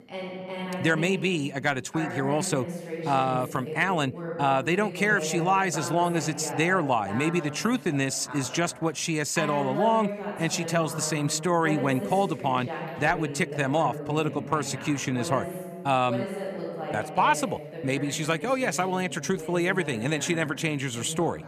there may be, I got a tweet here also. Uh, from Alan. Uh, they don't care if she lies as long as it's their lie. Maybe the truth in this is just what she has said all along and she tells the same story when called upon. That would tick them off. Political persecution is hard. Um, that's possible. Maybe she's like, oh, yes, I will answer truthfully everything. And then she never changes her story.